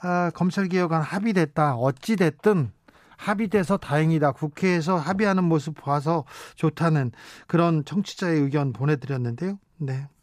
검찰 개혁안 합의됐다 어찌 됐든 합의돼서 다행이다 국회에서 합의하는 모습 보아서 좋다는 그런 청취자의 의견 보내드렸는데요. 네